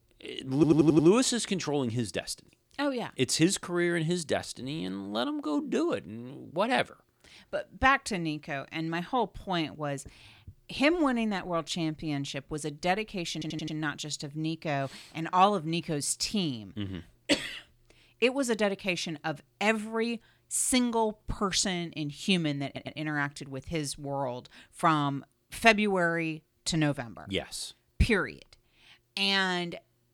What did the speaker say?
it. Lewis is controlling his destiny. Oh yeah. It's his career and his destiny and let him go do it and whatever. But back to Nico and my whole point was him winning that world championship was a dedication not just of Nico and all of Nico's team. Mm-hmm. It was a dedication of every single person and human that interacted with his world from February to November. Yes. Period. And